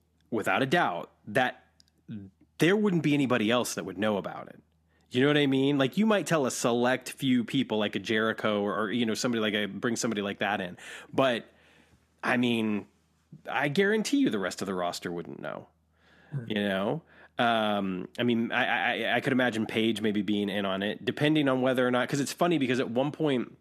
without a doubt that there wouldn't be anybody else that would know about it you know what i mean like you might tell a select few people like a jericho or, or you know somebody like a, bring somebody like that in but i mean i guarantee you the rest of the roster wouldn't know you know um, i mean I, I, I could imagine paige maybe being in on it depending on whether or not because it's funny because at one point